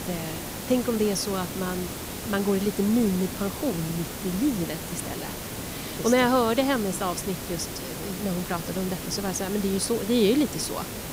Eh, tänk om det är så att man... Man går i lite minipension mitt i livet istället. Och När jag hörde hennes avsnitt just när hon pratade om detta, så var jag så här, men det är, ju så, det är ju lite så.